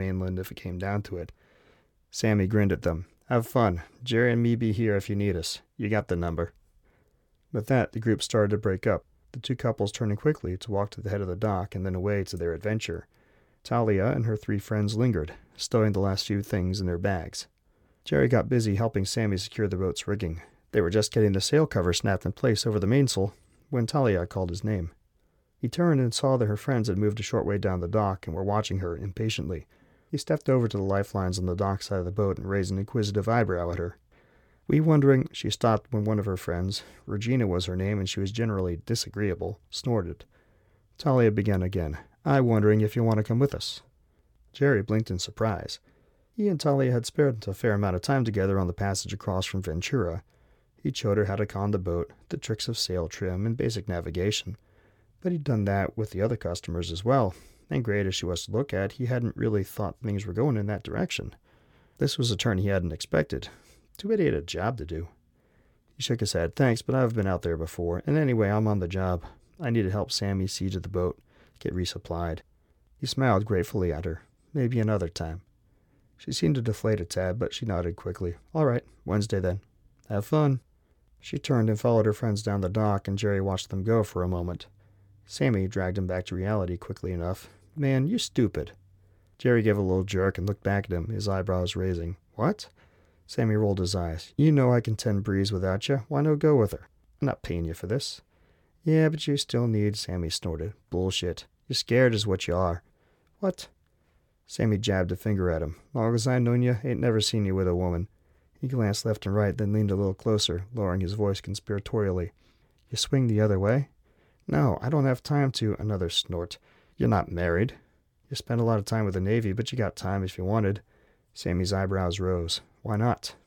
if it came down to it. Sammy grinned at them. Have fun. Jerry and me be here if you need us. You got the number with that, the group started to break up, the two couples turning quickly to walk to the head of the dock and then away to their adventure. talia and her three friends lingered, stowing the last few things in their bags. jerry got busy helping sammy secure the boat's rigging. they were just getting the sail cover snapped in place over the mainsail when talia called his name. he turned and saw that her friends had moved a short way down the dock and were watching her impatiently. he stepped over to the lifelines on the dock side of the boat and raised an inquisitive eyebrow at her. "we wondering she stopped when one of her friends regina was her name, and she was generally disagreeable snorted. talia began again. "i wondering if you want to come with us." jerry blinked in surprise. he and talia had spent a fair amount of time together on the passage across from ventura. he'd showed her how to con the boat, the tricks of sail trim and basic navigation. but he'd done that with the other customers as well. and great as she was to look at, he hadn't really thought things were going in that direction. this was a turn he hadn't expected. Too had a job to do. He shook his head. Thanks, but I've been out there before, and anyway, I'm on the job. I need to help Sammy see to the boat, get resupplied. He smiled gratefully at her. Maybe another time. She seemed to deflate a tad, but she nodded quickly. All right. Wednesday then. Have fun. She turned and followed her friends down the dock, and Jerry watched them go for a moment. Sammy dragged him back to reality quickly enough. Man, you stupid. Jerry gave a little jerk and looked back at him, his eyebrows raising. What? Sammy rolled his eyes, you know I can tend breeze without you. Why no go with her? I'm not paying you for this, yeah, but you still need Sammy snorted, bullshit, you're scared as what you are. what Sammy jabbed a finger at him, long as I know you ain't never seen you with a woman. He glanced left and right, then leaned a little closer, lowering his voice conspiratorially. You swing the other way. No, I don't have time to another snort. You're not married. You spend a lot of time with the navy, but you got time if you wanted. Sammy's eyebrows rose. Why not?